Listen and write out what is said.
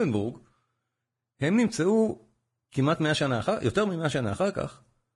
הם נמצאו כמעט מאה שנה אחר, יותר מ-100 שנה אחר כך,